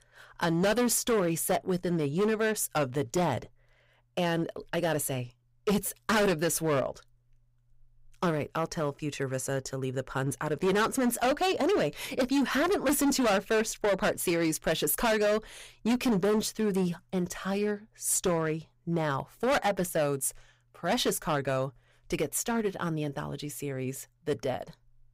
another story set within the universe of the dead. And I gotta say, it's out of this world. All right, I'll tell Future Rissa to leave the puns out of the announcements. Okay, anyway, if you haven't listened to our first four-part series Precious Cargo, you can binge through the entire story now. Four episodes, Precious Cargo, to get started on the anthology series The Dead.